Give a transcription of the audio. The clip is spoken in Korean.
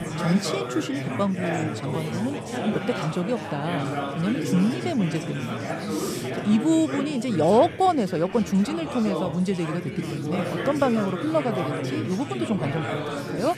정치인 출신이 국방부 장관으로는 역대 간 적이 없다. 왜냐하면 중립의 문제 때문이다. 자, 이 부분이 이제 여권에서 여권 중진을 통해서 문제 제기가 됐기 때문에 어떤 방향으로 흘러가게 될지 이 부분도 좀 관전 포인트 같아요.